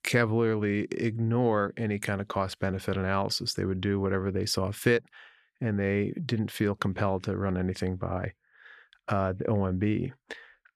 cavalierly ignore any kind of cost benefit analysis. They would do whatever they saw fit, and they didn't feel compelled to run anything by uh, the OMB.